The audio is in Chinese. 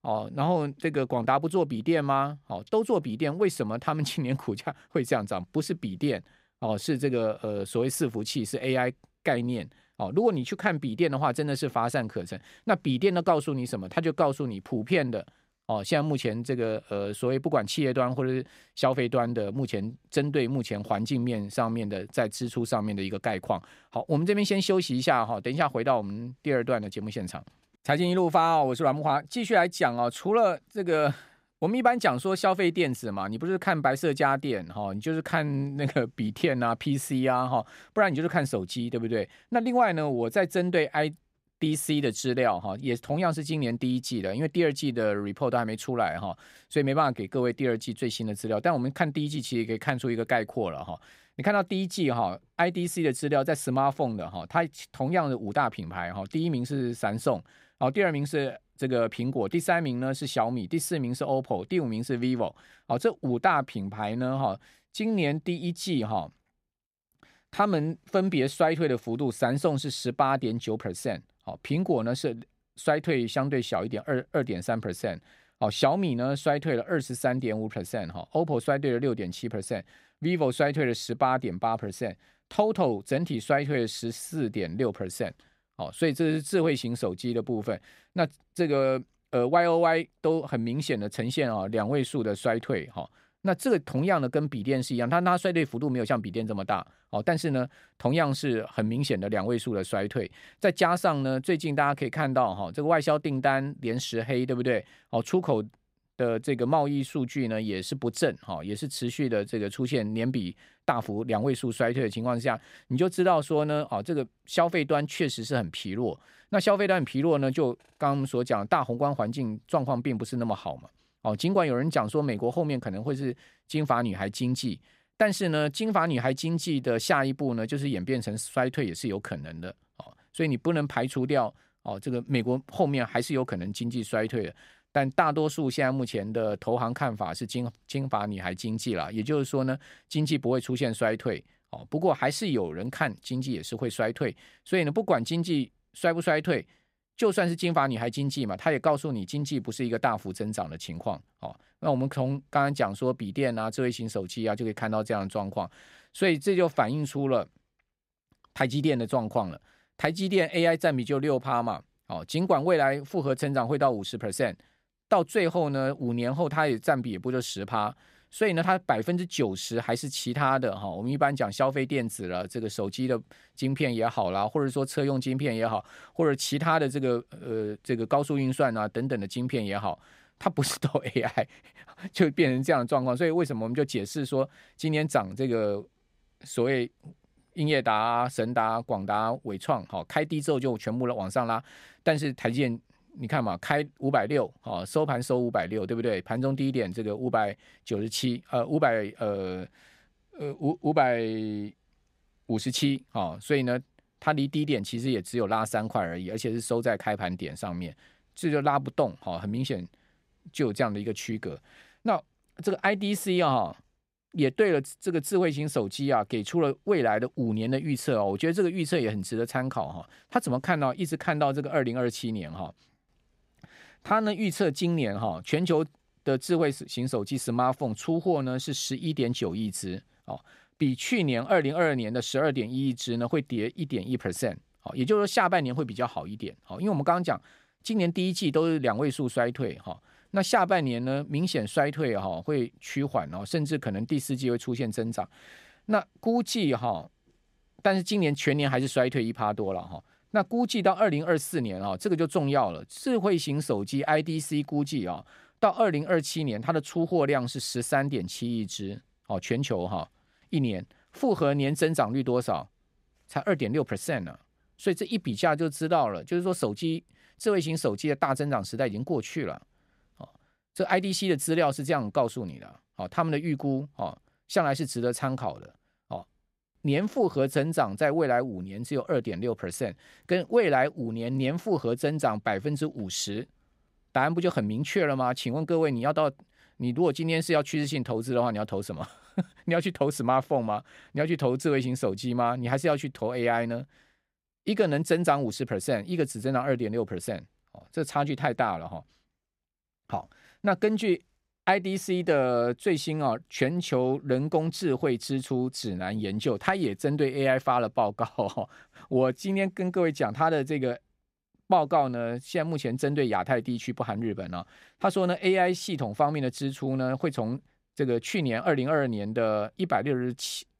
哦，然后这个广达不做笔电吗？哦，都做笔电，为什么他们今年股价会这样涨？不是笔电哦，是这个呃所谓伺服器是 AI 概念。哦，如果你去看笔电的话，真的是乏善可陈。那笔电呢，告诉你什么？它就告诉你，普遍的哦，现在目前这个呃，所谓不管企业端或者是消费端的，目前针对目前环境面上面的在支出上面的一个概况。好，我们这边先休息一下哈、哦，等一下回到我们第二段的节目现场。财经一路发、哦，我是阮木华，继续来讲哦。除了这个。我们一般讲说消费电子嘛，你不是看白色家电哈，你就是看那个笔电啊、PC 啊哈，不然你就是看手机，对不对？那另外呢，我在针对 IDC 的资料哈，也同样是今年第一季的，因为第二季的 report 都还没出来哈，所以没办法给各位第二季最新的资料。但我们看第一季，其实可以看出一个概括了哈。你看到第一季哈 IDC 的资料，在 smartphone 的哈，它同样的五大品牌哈，第一名是三送，哦，第二名是。这个苹果第三名呢是小米，第四名是 OPPO，第五名是 VIVO、哦。好，这五大品牌呢，哈、哦，今年第一季哈，他、哦、们分别衰退的幅度，三送是十八点九 percent，好，苹果呢是衰退相对小一点，二二点三 percent，好，小米呢衰退了二十三点五 percent，哈，OPPO 衰退了六点七 percent，VIVO 衰退了十八点八 percent，total 整体衰退了十四点六 percent。好、哦，所以这是智慧型手机的部分。那这个呃，Y O Y 都很明显的呈现啊、哦、两位数的衰退哈、哦。那这个同样的跟笔电是一样，它拉衰退幅度没有像笔电这么大哦，但是呢同样是很明显的两位数的衰退。再加上呢，最近大家可以看到哈、哦，这个外销订单连十黑对不对？哦，出口。的这个贸易数据呢也是不正。哈，也是持续的这个出现年比大幅两位数衰退的情况下，你就知道说呢，哦，这个消费端确实是很疲弱。那消费端很疲弱呢，就刚刚所讲，大宏观环境状况并不是那么好嘛。哦，尽管有人讲说美国后面可能会是金发女孩经济，但是呢，金发女孩经济的下一步呢，就是演变成衰退也是有可能的。哦，所以你不能排除掉哦，这个美国后面还是有可能经济衰退的。但大多数现在目前的投行看法是金金法女孩经济了，也就是说呢，经济不会出现衰退哦。不过还是有人看经济也是会衰退，所以呢，不管经济衰不衰退，就算是金法女孩经济嘛，他也告诉你经济不是一个大幅增长的情况哦。那我们从刚刚讲说笔电啊、智慧型手机啊，就可以看到这样的状况，所以这就反映出了台积电的状况了。台积电 AI 占比就六趴嘛，哦，尽管未来复合增长会到五十 percent。到最后呢，五年后它也占比也不就十趴，所以呢，它百分之九十还是其他的哈。我们一般讲消费电子了，这个手机的晶片也好啦，或者说车用晶片也好，或者其他的这个呃这个高速运算啊等等的晶片也好，它不是都 AI 就变成这样的状况。所以为什么我们就解释说，今年涨这个所谓英业达、神达、广达、伟创，哈，开低之后就全部了往上拉，但是台积电。你看嘛，开五百六，好，收盘收五百六，对不对？盘中低点这个五百九十七，呃，五百呃呃五五百五十七，好，所以呢，它离低点其实也只有拉三块而已，而且是收在开盘点上面，这就,就拉不动，好、哦，很明显就有这样的一个区隔。那这个 IDC 啊、哦，也对了，这个智慧型手机啊，给出了未来的五年的预测哦。我觉得这个预测也很值得参考哈、哦。他怎么看到？一直看到这个二零二七年哈、哦。他呢预测今年哈、哦、全球的智慧型手机 Smartphone 出货呢是十一点九亿只哦，比去年二零二二年的十二点一亿只呢会跌一点一 percent 哦，也就是说下半年会比较好一点哦，因为我们刚刚讲今年第一季都是两位数衰退哈、哦，那下半年呢明显衰退哈、哦、会趋缓哦，甚至可能第四季会出现增长，那估计哈、哦，但是今年全年还是衰退一趴多了哈。哦那估计到二零二四年啊，这个就重要了。智慧型手机 IDC 估计啊，到二零二七年它的出货量是十三点七亿只哦，全球哈、啊、一年复合年增长率多少？才二点六 percent 呢。所以这一比价就知道了，就是说手机智慧型手机的大增长时代已经过去了。哦，这 IDC 的资料是这样告诉你的。哦，他们的预估哦，向来是值得参考的。年复合增长在未来五年只有二点六 percent，跟未来五年年复合增长百分之五十，答案不就很明确了吗？请问各位，你要到你如果今天是要趋势性投资的话，你要投什么？你要去投 smartphone 吗？你要去投智慧型手机吗？你还是要去投 AI 呢？一个能增长五十 percent，一个只增长二点六 percent，哦，这差距太大了哈、哦。好，那根据。IDC 的最新啊、哦，全球人工智慧支出指南研究，它也针对 AI 发了报告、哦。哈，我今天跟各位讲它的这个报告呢，现在目前针对亚太地区不含日本啊、哦，他说呢，AI 系统方面的支出呢，会从这个去年二零二二年的一百六十